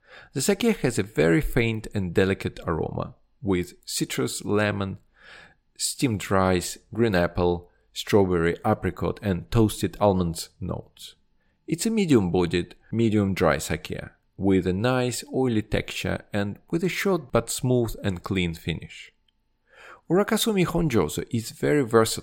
the saké has a very faint and delicate aroma with citrus lemon steamed rice green apple strawberry apricot and toasted almonds notes it's a medium bodied medium dry saké with a nice oily texture and with a short but smooth and clean finish urakasumi honjōzō is very